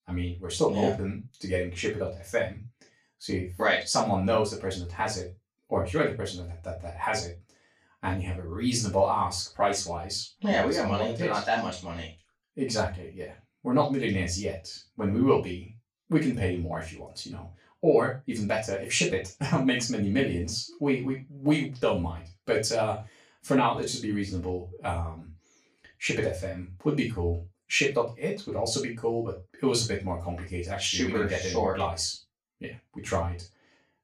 I mean, we're still yeah. open to getting it.fm. See so if right. someone knows the person that has it, or if you're the person that, that, that has it, and you have a reasonable ask price wise. Yeah, we got money, but not that much money. Exactly. Yeah. We're not millionaires yet. When we will be, we can pay you more if you want, you know. Or even better, if Shipit makes many millions, we we, we don't mind. But uh, for now, let's just be reasonable. Um, Ship it. FM would be cool. Ship.it would also be cool, but it was a bit more complicated. Actually, Super we didn't get short. any replies. Yeah, we tried.